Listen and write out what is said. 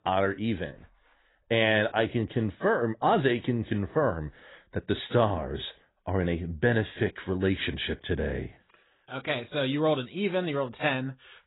odd or even. And I can confirm Aze can confirm that the stars are in a benefic relationship today. Okay, so you rolled an even. You rolled a ten.